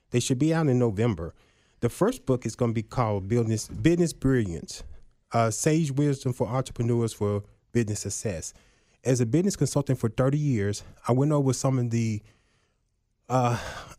they should be out in november the first book is going to be called business, business brilliance uh, sage wisdom for entrepreneurs for business success as a business consultant for 30 years, I went over some of the, uh, I